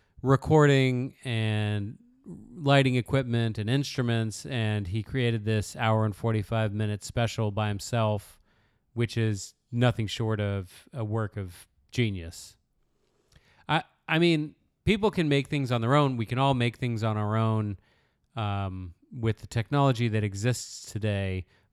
recording and lighting equipment and instruments. And he created this hour and 45 minute special by himself, which is nothing short of a work of genius. I, I mean, people can make things on their own. We can all make things on our own um, with the technology that exists today.